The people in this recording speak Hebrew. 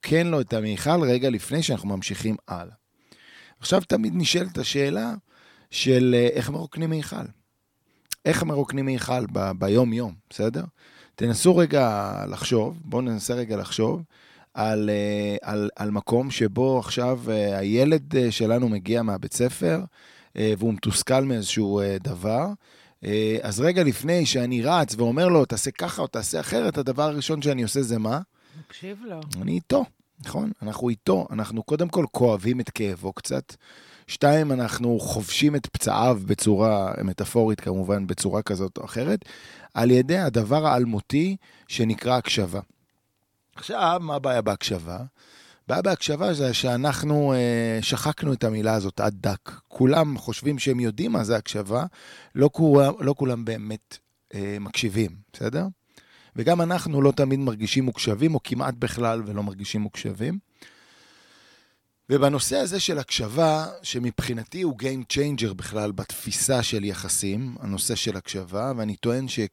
לו את המייחל, רגע לפני שאנחנו ממשיכים הלאה. עכשיו תמיד נשאלת השאלה של איך מרוקנים מייחל. איך מרוקנים מייחל ב- ביום-יום, בסדר? תנסו רגע לחשוב, בואו ננסה רגע לחשוב, על, על, על, על מקום שבו עכשיו הילד שלנו מגיע מהבית ספר, והוא מתוסכל מאיזשהו דבר. אז רגע לפני שאני רץ ואומר לו, תעשה ככה או תעשה אחרת, הדבר הראשון שאני עושה זה מה? מקשיב לו. אני איתו, נכון? אנחנו איתו. אנחנו קודם כל כואבים את כאבו קצת. שתיים, אנחנו חובשים את פצעיו בצורה מטאפורית, כמובן, בצורה כזאת או אחרת, על ידי הדבר האלמותי שנקרא הקשבה. עכשיו, מה הבעיה בהקשבה? הבעיה בהקשבה זה שאנחנו שחקנו את המילה הזאת עד דק. כולם חושבים שהם יודעים מה זה הקשבה, לא כולם באמת מקשיבים, בסדר? וגם אנחנו לא תמיד מרגישים מוקשבים, או כמעט בכלל ולא מרגישים מוקשבים. ובנושא הזה של הקשבה, שמבחינתי הוא Game Changer בכלל בתפיסה של יחסים, הנושא של הקשבה, ואני טוען